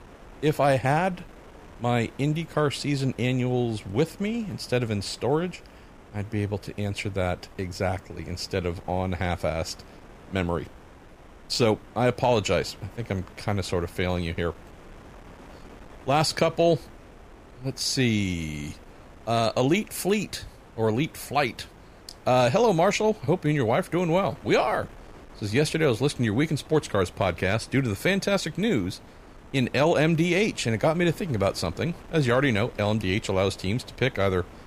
if I had. My IndyCar season annuals with me instead of in storage, I'd be able to answer that exactly instead of on half-assed memory. So I apologize. I think I'm kind of sort of failing you here. Last couple, let's see, uh, Elite Fleet or Elite Flight. Uh, hello, Marshall. Hope you and your wife are doing well. We are. Says yesterday, I was listening to your weekend sports cars podcast due to the fantastic news. In LMDH, and it got me to thinking about something. As you already know, LMDH allows teams to pick either